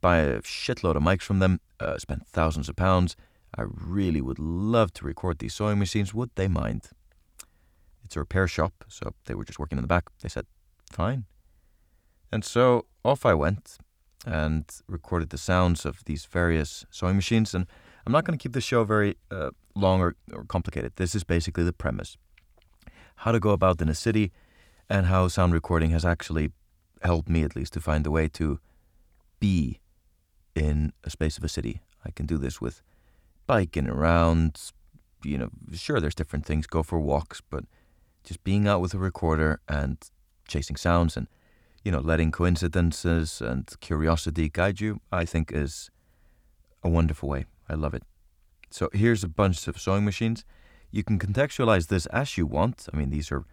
buy a shitload of mics from them, uh, spent thousands of pounds. I really would love to record these sewing machines. Would they mind? It's a repair shop, so they were just working in the back. They said, fine and so off i went and recorded the sounds of these various sewing machines. and i'm not going to keep the show very uh, long or, or complicated. this is basically the premise. how to go about in a city and how sound recording has actually helped me at least to find a way to be in a space of a city. i can do this with biking around. you know, sure, there's different things. go for walks. but just being out with a recorder and chasing sounds and. You know, letting coincidences and curiosity guide you, I think, is a wonderful way. I love it. So here's a bunch of sewing machines. You can contextualize this as you want. I mean, these are